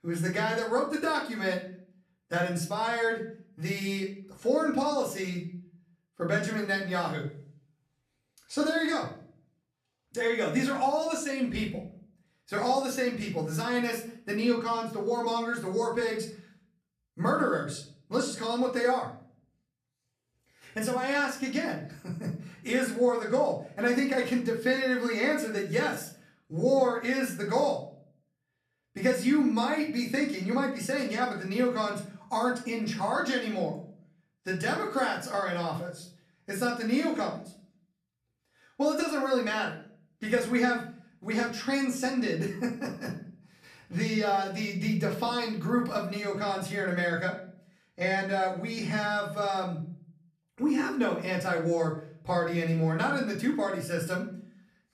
is the guy that wrote the document that inspired the foreign policy for benjamin netanyahu so there you go there you go these are all the same people they're all the same people the zionists the neocons the warmongers the war pigs murderers let's just call them what they are and so i ask again is war the goal and i think i can definitively answer that yes war is the goal because you might be thinking you might be saying yeah but the neocons aren't in charge anymore the Democrats are in office. It's not the neocons. Well, it doesn't really matter because we have, we have transcended the, uh, the, the defined group of neocons here in America. And uh, we, have, um, we have no anti war party anymore, not in the two party system.